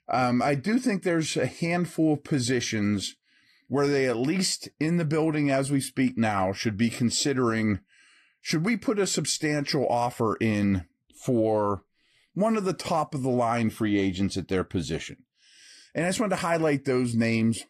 um, I do think there's a handful of positions where they, at least in the building as we speak now, should be considering should we put a substantial offer in for one of the top of the line free agents at their position? And I just wanted to highlight those names.